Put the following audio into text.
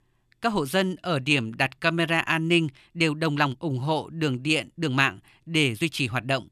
Các hộ dân ở điểm đặt camera an ninh đều đồng lòng ủng hộ đường điện, đường mạng để duy trì hoạt động.